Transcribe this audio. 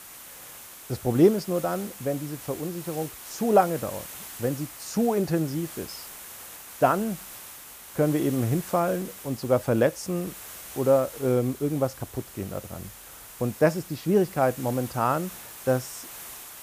Das Problem ist nur dann, wenn diese Verunsicherung zu lange dauert, wenn sie zu intensiv ist, dann können wir eben hinfallen und sogar verletzen oder ähm, irgendwas kaputt gehen daran. Und das ist die Schwierigkeit momentan, dass